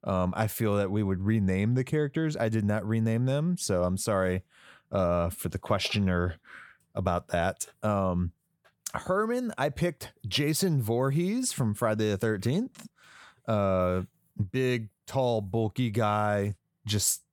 um, I feel that we would rename the characters. I did not rename them. So, I'm sorry uh, for the questioner. About that, um, Herman. I picked Jason Voorhees from Friday the Thirteenth. Uh, big, tall, bulky guy. Just,